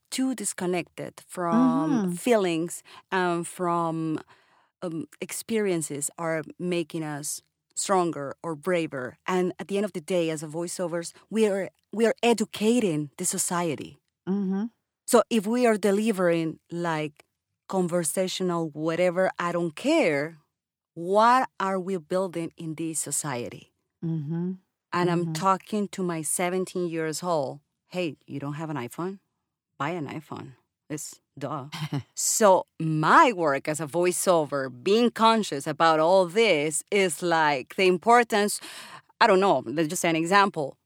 too disconnected from mm-hmm. feelings and from um, experiences are making us stronger or braver. And at the end of the day, as a voiceovers, we are we are educating the society. Mm-hmm. So if we are delivering like conversational whatever, I don't care. What are we building in this society? Mm-hmm. And mm-hmm. I'm talking to my 17 years old. Hey, you don't have an iPhone? Buy an iPhone. It's duh. so my work as a voiceover, being conscious about all this is like the importance, I don't know. Let's just say an example